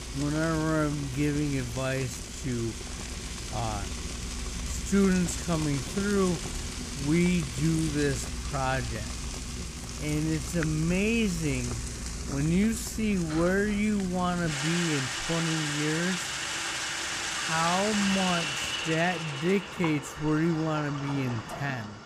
Whenever I'm giving advice to uh, students coming through, we do this project. And it's amazing when you see where you want to be in 20 years, how much that dictates where you want to be in 10